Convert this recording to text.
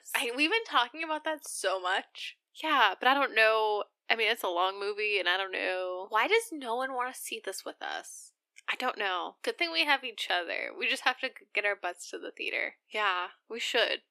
I, we've been talking about that so much yeah but i don't know i mean it's a long movie and i don't know why does no one want to see this with us i don't know good thing we have each other we just have to get our butts to the theater yeah we should